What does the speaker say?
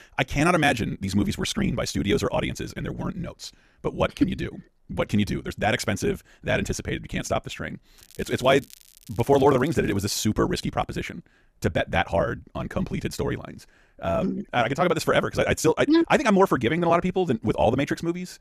i cannot imagine these movies were screened by studios or audiences and there weren't notes but what can you do what can you do there's that expensive that anticipated we can't stop this train it's it's why before lord of the rings did it it was this super risky proposition to bet that hard on completed storylines. Um, mm-hmm. I could talk about this forever because I I still I mm-hmm. I think I'm more forgiving than a lot of people than with all the Matrix movies